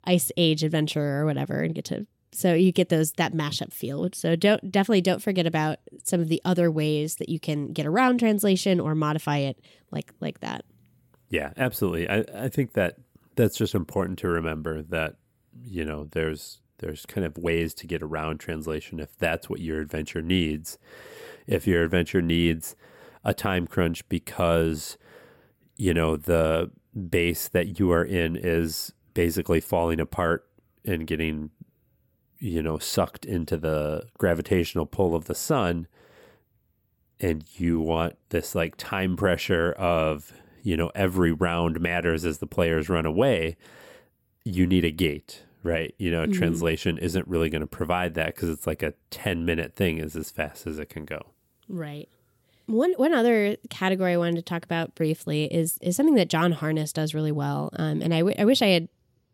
ice age adventure or whatever, and get to so you get those that mashup feel. So don't definitely don't forget about some of the other ways that you can get around translation or modify it like like that. Yeah, absolutely. I I think that that's just important to remember that you know there's there's kind of ways to get around translation if that's what your adventure needs. If your adventure needs a time crunch because, you know the. Base that you are in is basically falling apart and getting, you know, sucked into the gravitational pull of the sun. And you want this like time pressure of, you know, every round matters as the players run away. You need a gate, right? You know, mm-hmm. translation isn't really going to provide that because it's like a 10 minute thing is as fast as it can go. Right. One one other category I wanted to talk about briefly is is something that John Harness does really well, um, and I w- I wish I had